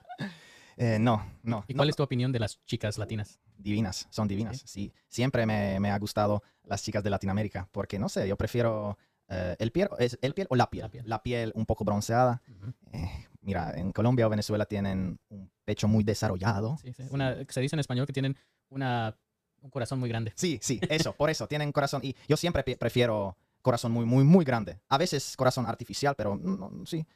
Ah. eh, no. Y, no, ¿Y cuál no, es tu opinión de las chicas latinas? Divinas, son divinas, sí. sí. Siempre me, me ha gustado las chicas de Latinoamérica, porque no sé, yo prefiero eh, el, piel, es el piel o la piel. La piel, la piel un poco bronceada. Uh-huh. Eh, mira, en Colombia o Venezuela tienen un pecho muy desarrollado. Sí, sí. Sí. Una, se dice en español que tienen una... Un corazón muy grande. Sí, sí, eso, por eso tienen corazón. Y yo siempre pre- prefiero corazón muy, muy, muy grande. A veces corazón artificial, pero no, sí.